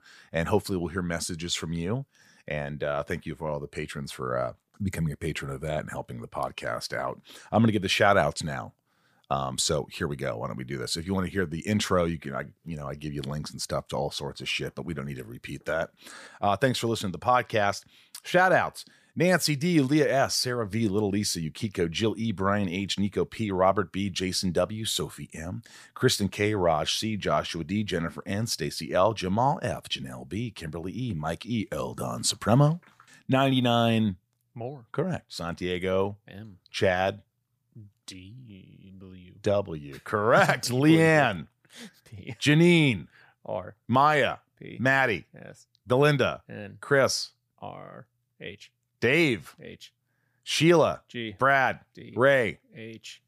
and hopefully we'll hear messages from you and uh, thank you for all the patrons for uh, becoming a patron of that and helping the podcast out i'm going to give the shout outs now um, so here we go why don't we do this so if you want to hear the intro you can i you know i give you links and stuff to all sorts of shit but we don't need to repeat that uh, thanks for listening to the podcast shout outs Nancy D, Leah S, Sarah V, Little Lisa, Yukiko, Jill E, Brian H, Nico P, Robert B, Jason W, Sophie M. Kristen K, Raj C, Joshua D, Jennifer N, Stacy L. Jamal F, Janelle B, Kimberly E, Mike E, L Don Supremo, 99. More. Correct. Santiago. M. Chad. D W. W. Correct. Leanne. Janine. R. Maya. P Maddie. Yes. Delinda. Chris. R. H dave h sheila g brad d ray h